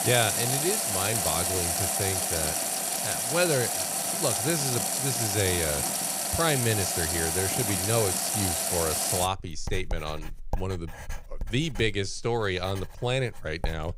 Yeah, and it is mind-boggling to think that whether look, this is a this is a uh, prime minister here. There should be no excuse for a sloppy statement on one of the the biggest story on the planet right now